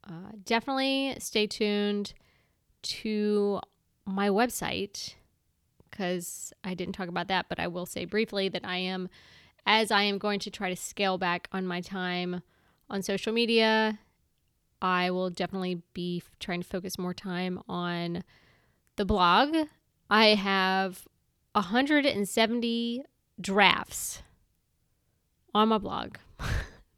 definitely stay tuned to my website because i didn't talk about that but i will say briefly that i am as i am going to try to scale back on my time on social media, I will definitely be trying to focus more time on the blog. I have 170 drafts on my blog